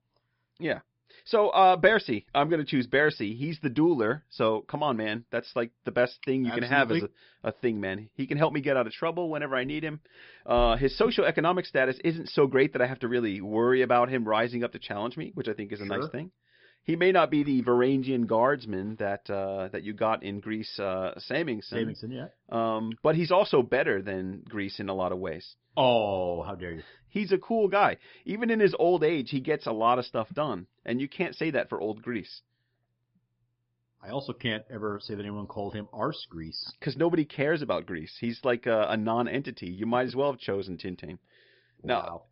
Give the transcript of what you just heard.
Yeah. So, uh, Bercy, I'm gonna choose Bercy. He's the dueler, so come on, man. That's like the best thing you Absolutely. can have as a, a thing, man. He can help me get out of trouble whenever I need him. Uh, his socioeconomic status isn't so great that I have to really worry about him rising up to challenge me, which I think is sure. a nice thing. He may not be the Varangian guardsman that uh, that you got in Greece, uh, Samingson. Samingson, yeah. Um, but he's also better than Greece in a lot of ways. Oh, how dare you! He's a cool guy. Even in his old age, he gets a lot of stuff done. And you can't say that for old Greece. I also can't ever say that anyone called him Ars Greece Because nobody cares about Greece. He's like a, a non entity. You might as well have chosen Tintin. Wow. Now,